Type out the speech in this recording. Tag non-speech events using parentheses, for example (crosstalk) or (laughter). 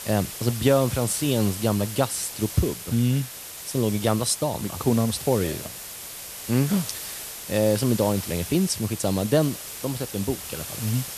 Alltså Björn fransens gamla gastropub, mm. som låg i gamla stan. B- Med Mm (gåll) som idag inte längre finns, men skitsamma. Den, de har släppt en bok i alla fall. Mm.